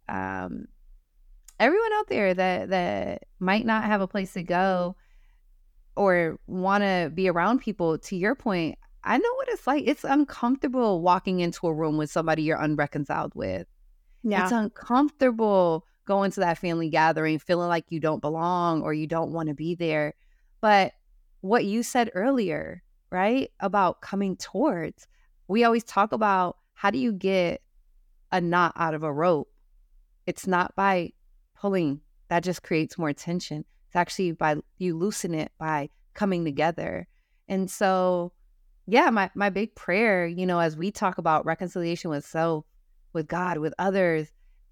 everyone out there that that might not have a place to go or want to be around people. To your point, I know what it's like. It's uncomfortable walking into a room with somebody you're unreconciled with. Yeah, it's uncomfortable going to that family gathering, feeling like you don't belong or you don't want to be there. But what you said earlier, right, about coming towards—we always talk about. How do you get a knot out of a rope? It's not by pulling that just creates more tension. It's actually by you loosen it by coming together. And so, yeah, my, my big prayer, you know, as we talk about reconciliation with self, with God, with others,